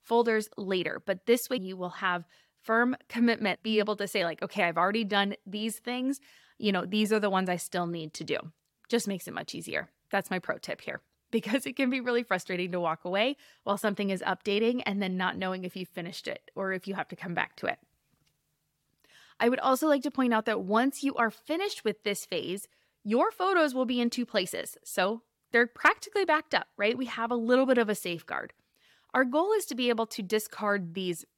folders later. But this way, you will have firm commitment, be able to say, like, okay, I've already done these things. You know, these are the ones I still need to do. Just makes it much easier. That's my pro tip here because it can be really frustrating to walk away while something is updating and then not knowing if you finished it or if you have to come back to it. I would also like to point out that once you are finished with this phase, your photos will be in two places. So they're practically backed up, right? We have a little bit of a safeguard. Our goal is to be able to discard these